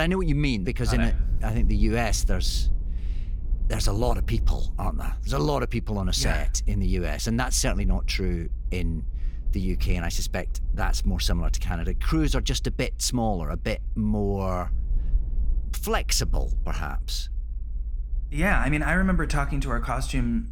I know what you mean because Got in it. A, I think the US there's there's a lot of people, aren't there? There's a lot of people on a set yeah. in the US, and that's certainly not true in the uk and i suspect that's more similar to canada crews are just a bit smaller a bit more flexible perhaps yeah i mean i remember talking to our costume